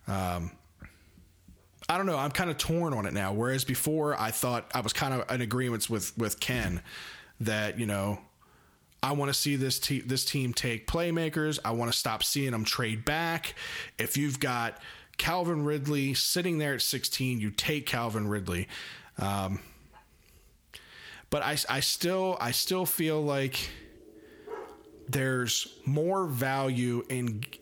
I don't know. I'm kind of torn on it now. Whereas before, I thought I was kind of in agreement with, with Ken that you know I want to see this te- this team take playmakers. I want to stop seeing them trade back. If you've got Calvin Ridley sitting there at 16, you take Calvin Ridley. Um, but I, I still I still feel like there's more value in